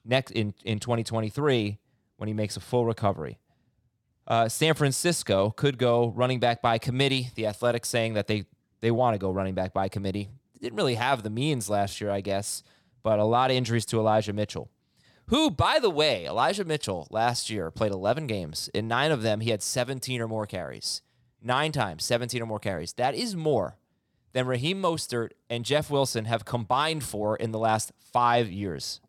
next in twenty twenty three when he makes a full recovery uh, san francisco could go running back by committee the athletics saying that they, they want to go running back by committee didn't really have the means last year i guess but a lot of injuries to elijah mitchell who by the way elijah mitchell last year played 11 games in nine of them he had 17 or more carries nine times 17 or more carries that is more than raheem mostert and jeff wilson have combined for in the last five years